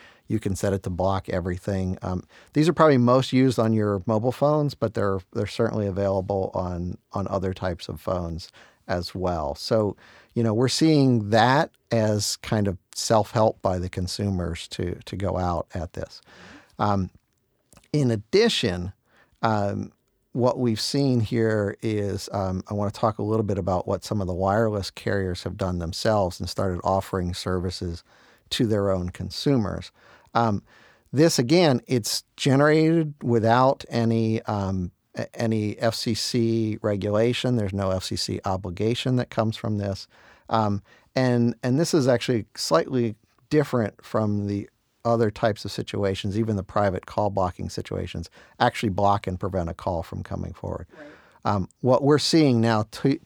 You can set it to block everything. Um, these are probably most used on your mobile phones, but they're they're certainly available on on other types of phones as well. So. You know, we're seeing that as kind of self help by the consumers to, to go out at this. Um, in addition, um, what we've seen here is um, I want to talk a little bit about what some of the wireless carriers have done themselves and started offering services to their own consumers. Um, this, again, it's generated without any. Um, any FCC regulation, there's no FCC obligation that comes from this, um, and and this is actually slightly different from the other types of situations, even the private call blocking situations, actually block and prevent a call from coming forward. Right. Um, what we're seeing now,